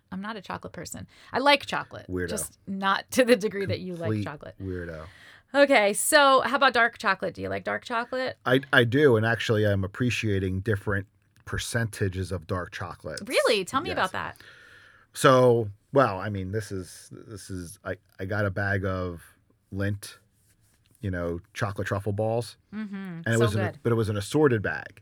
i'm not a chocolate person i like chocolate Weirdo. just not to the degree Complete that you like chocolate weirdo. okay so how about dark chocolate do you like dark chocolate i, I do and actually i'm appreciating different percentages of dark chocolate really tell me yes. about that so well i mean this is this is i, I got a bag of lint you know chocolate truffle balls mm-hmm. and so it was good. An, but it was an assorted bag